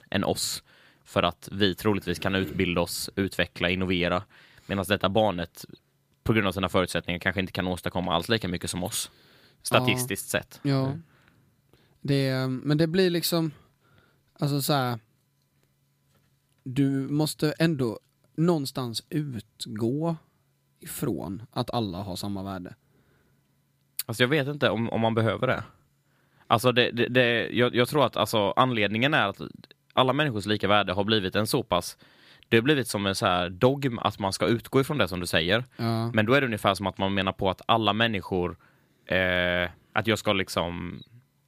än oss. För att vi troligtvis kan utbilda oss, utveckla, innovera. Medan detta barnet på grund av sina förutsättningar kanske inte kan åstadkomma allt lika mycket som oss. Statistiskt ja. sett. Ja. Det, men det blir liksom, alltså så här, du måste ändå någonstans utgå ifrån att alla har samma värde. Alltså, jag vet inte om, om man behöver det. Alltså, det, det, det jag, jag tror att alltså, anledningen är att alla människors lika värde har blivit en så pass... Det har blivit som en så här dogm att man ska utgå ifrån det som du säger. Ja. Men då är det ungefär som att man menar på att alla människor... Eh, att jag ska liksom...